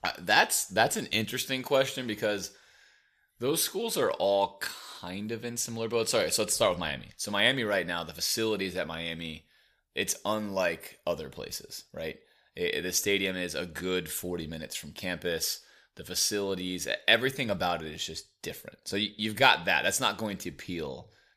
that's that's an interesting question because. Those schools are all kind of in similar boats. Sorry, so let's start with Miami. So Miami, right now, the facilities at Miami, it's unlike other places, right? It, it, the stadium is a good forty minutes from campus. The facilities, everything about it is just different. So you, you've got that. That's not going to appeal